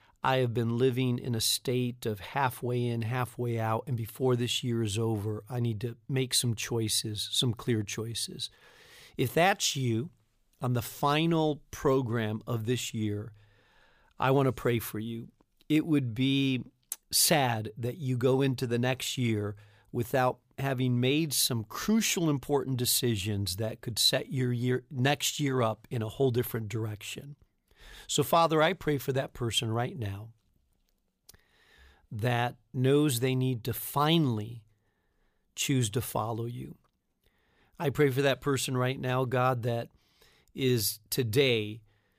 I have been living in a state of halfway in, halfway out, and before this year is over, I need to make some choices, some clear choices. If that's you on the final program of this year, I want to pray for you. It would be sad that you go into the next year without having made some crucial, important decisions that could set your year, next year up in a whole different direction. So, Father, I pray for that person right now that knows they need to finally choose to follow you. I pray for that person right now, God, that is today